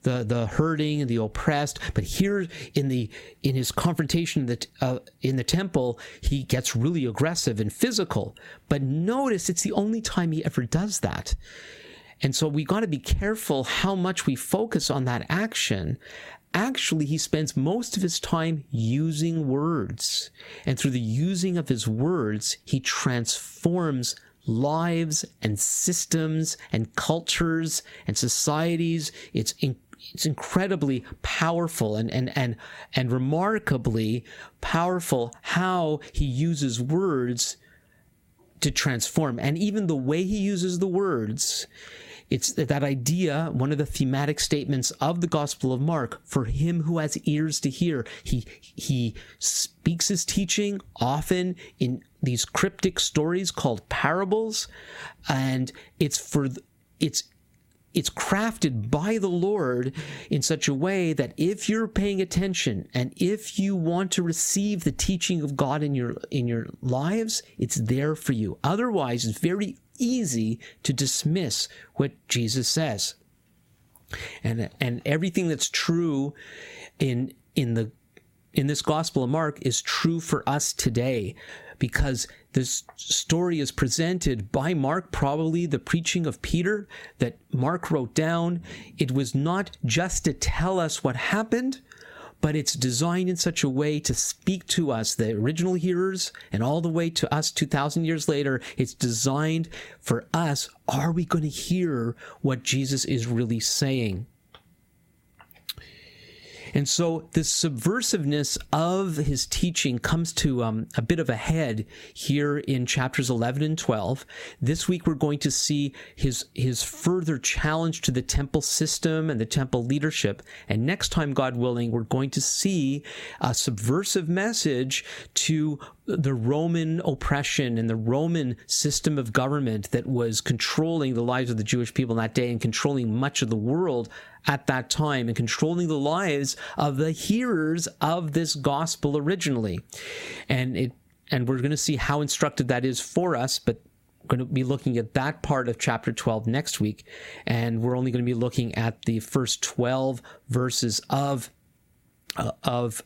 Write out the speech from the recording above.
the the hurting and the oppressed, but here in the in his confrontation that in the temple, he gets really aggressive and physical. But notice, it's the only time he ever does that. And so we got to be careful how much we focus on that action. Actually, he spends most of his time using words, and through the using of his words, he transforms lives and systems and cultures and societies. It's in, it's incredibly powerful and and and and remarkably powerful how he uses words to transform and even the way he uses the words it's that idea one of the thematic statements of the gospel of mark for him who has ears to hear he he speaks his teaching often in these cryptic stories called parables and it's for it's it's crafted by the Lord in such a way that if you're paying attention and if you want to receive the teaching of God in your in your lives, it's there for you. Otherwise, it's very easy to dismiss what Jesus says. And and everything that's true in, in, the, in this Gospel of Mark is true for us today because this story is presented by Mark, probably the preaching of Peter that Mark wrote down. It was not just to tell us what happened, but it's designed in such a way to speak to us, the original hearers, and all the way to us 2,000 years later. It's designed for us. Are we going to hear what Jesus is really saying? And so the subversiveness of his teaching comes to um, a bit of a head here in chapters 11 and 12. This week, we're going to see his, his further challenge to the temple system and the temple leadership. And next time, God willing, we're going to see a subversive message to the Roman oppression and the Roman system of government that was controlling the lives of the Jewish people that day and controlling much of the world. At that time, and controlling the lives of the hearers of this gospel originally. And it, and we're going to see how instructive that is for us, but we're going to be looking at that part of chapter 12 next week. And we're only going to be looking at the first 12 verses of, of